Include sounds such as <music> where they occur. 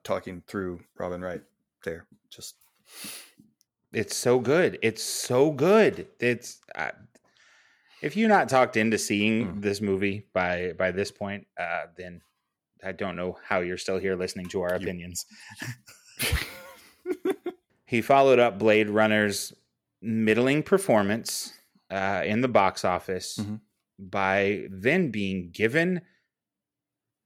talking through robin wright there just it's so good it's so good it's uh, if you're not talked into seeing mm. this movie by by this point uh then I don't know how you're still here listening to our opinions. <laughs> <laughs> He followed up Blade Runner's middling performance uh, in the box office Mm -hmm. by then being given